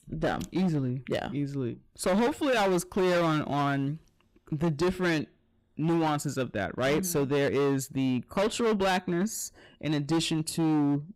dumb. Easily, yeah, easily. So hopefully, I was clear on on the different nuances of that, right? Mm-hmm. So there is the cultural blackness in addition to